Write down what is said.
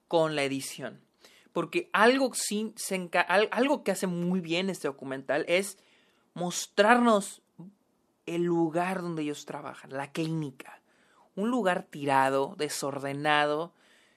con la edición. Porque algo que hace muy bien este documental es mostrarnos el lugar donde ellos trabajan, la clínica. Un lugar tirado, desordenado,